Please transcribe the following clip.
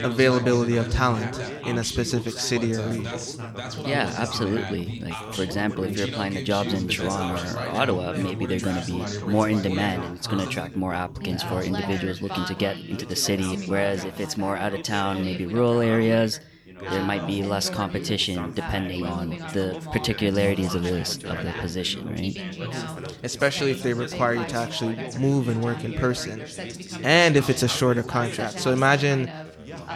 availability of talent in a specific city or region yeah absolutely like for example if you're applying to jobs in toronto or ottawa maybe they're going to be more in demand and it's going to attract more applicants for individuals looking to get into the city whereas if it's more out of town maybe rural areas there might be less competition depending on the particularities of this of the position right mm-hmm. especially if they require you to actually move and work in person and if it's a shorter contract, so imagine